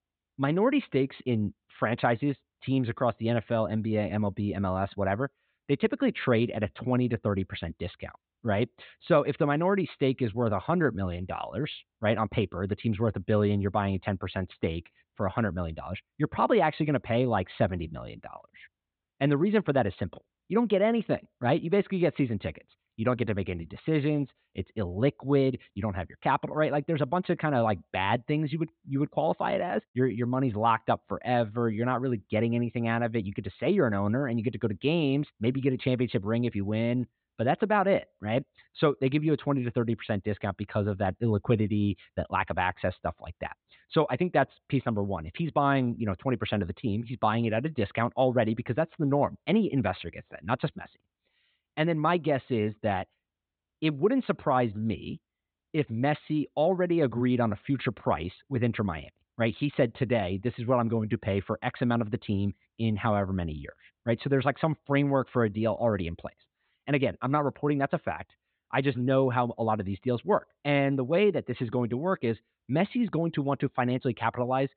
minority stakes in franchises, teams across the NFL, NBA, MLB, MLS, whatever, they typically trade at a 20 to 30% discount, right? So, if the minority stake is worth $100 million, right, on paper, the team's worth a billion, you're buying a 10% stake for $100 million, you're probably actually gonna pay like $70 million. And the reason for that is simple. You don't get anything, right? You basically get season tickets. You don't get to make any decisions. It's illiquid. You don't have your capital, right? Like there's a bunch of kind of like bad things you would you would qualify it as. Your your money's locked up forever. You're not really getting anything out of it. You get to say you're an owner and you get to go to games, maybe you get a championship ring if you win. But that's about it, right? So they give you a 20 to 30% discount because of that illiquidity, that lack of access, stuff like that. So I think that's piece number one. If he's buying, you know, 20% of the team, he's buying it at a discount already because that's the norm. Any investor gets that, not just Messi. And then my guess is that it wouldn't surprise me if Messi already agreed on a future price with Inter Miami, right? He said today, this is what I'm going to pay for X amount of the team in however many years. Right. So there's like some framework for a deal already in place. And again, I'm not reporting that's a fact. I just know how a lot of these deals work. And the way that this is going to work is Messi is going to want to financially capitalize